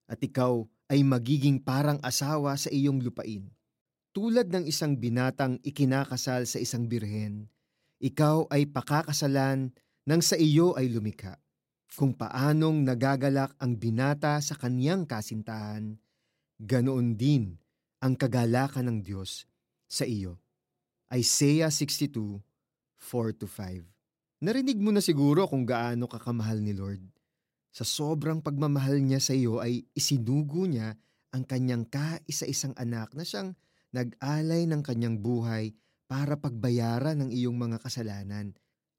at ikaw ay magiging parang asawa sa iyong lupain, tulad ng isang binatang ikinakasal sa isang birhen. Ikaw ay pakakasalan nang sa iyo ay lumika, kung paanong nagagalak ang binata sa kaniyang kasintahan, ganoon din ang kagalakan ng Diyos sa iyo. Isaiah 62, 4-5 Narinig mo na siguro kung gaano kakamahal ni Lord. Sa sobrang pagmamahal niya sa iyo ay isinugo niya ang kanyang kaisa-isang anak na siyang nag-alay ng kanyang buhay para pagbayaran ng iyong mga kasalanan